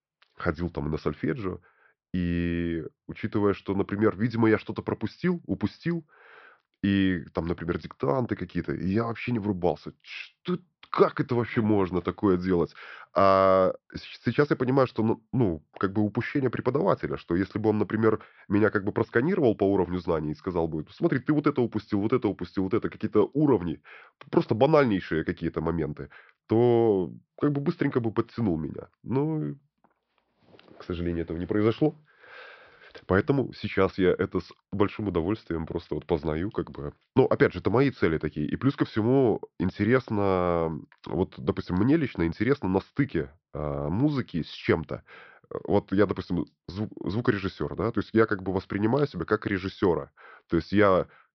ходил там на сольфеджио, и учитывая, что, например, видимо, я что-то пропустил, упустил, и там, например, диктанты какие-то, я вообще не врубался. Что это? как это вообще можно такое делать? А сейчас я понимаю, что, ну, как бы упущение преподавателя, что если бы он, например, меня как бы просканировал по уровню знаний и сказал бы, смотри, ты вот это упустил, вот это упустил, вот это, какие-то уровни, просто банальнейшие какие-то моменты, то как бы быстренько бы подтянул меня. Ну, к сожалению, этого не произошло. Поэтому сейчас я это с большим удовольствием просто вот познаю как бы. Но опять же, это мои цели такие. И плюс ко всему интересно... Вот, допустим, мне лично интересно на стыке э, музыки с чем-то. Вот я, допустим, зв- звукорежиссер, да? То есть я как бы воспринимаю себя как режиссера. То есть я